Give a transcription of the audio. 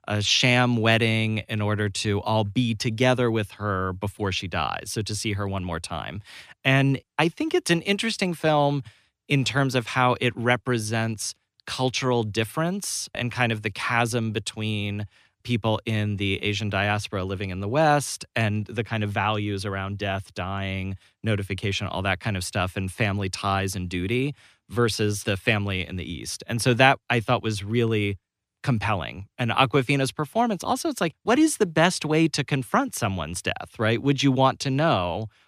A sham wedding in order to all be together with her before she dies. So, to see her one more time. And I think it's an interesting film in terms of how it represents cultural difference and kind of the chasm between people in the Asian diaspora living in the West and the kind of values around death, dying, notification, all that kind of stuff, and family ties and duty versus the family in the East. And so, that I thought was really. Compelling and Aquafina's performance. Also, it's like, what is the best way to confront someone's death, right? Would you want to know